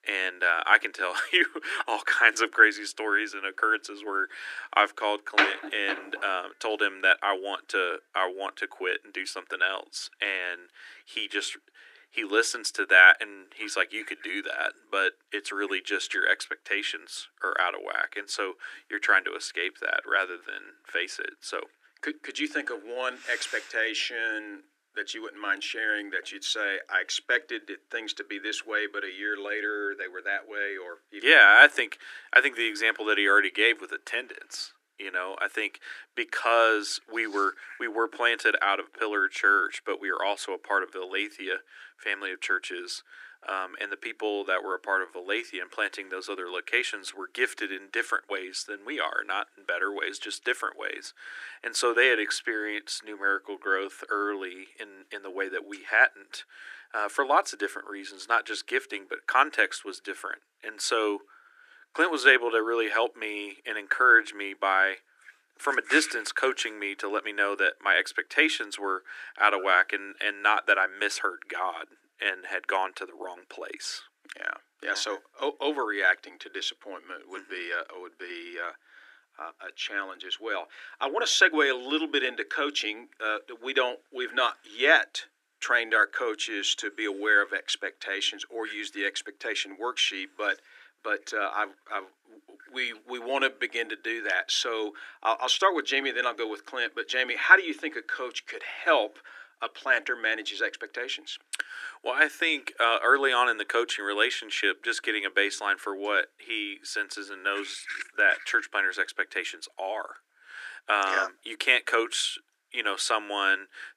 and uh, I can tell you all kinds of crazy stories and occurrences where I've called Clint and uh, told him that I want to, I want to quit and do something else, and he just he listens to that and he's like you could do that but it's really just your expectations are out of whack and so you're trying to escape that rather than face it so could, could you think of one expectation that you wouldn't mind sharing that you'd say i expected things to be this way but a year later they were that way or even... yeah i think i think the example that he already gave with attendance you know i think because we were we were planted out of pillar church but we are also a part of elathia family of churches um, and the people that were a part of Valethea and planting those other locations were gifted in different ways than we are, not in better ways, just different ways. And so they had experienced numerical growth early in in the way that we hadn't uh, for lots of different reasons, not just gifting but context was different. And so Clint was able to really help me and encourage me by, from a distance coaching me to let me know that my expectations were out of whack and, and not that I misheard God and had gone to the wrong place yeah yeah so o- overreacting to disappointment would mm-hmm. be a, would be a, a challenge as well I want to segue a little bit into coaching uh, we don't we've not yet trained our coaches to be aware of expectations or use the expectation worksheet but but uh, I, I, we we want to begin to do that. So I'll, I'll start with Jamie, then I'll go with Clint. But Jamie, how do you think a coach could help a planter manage his expectations? Well, I think uh, early on in the coaching relationship, just getting a baseline for what he senses and knows that church planters' expectations are. Um, yeah. You can't coach. You know, someone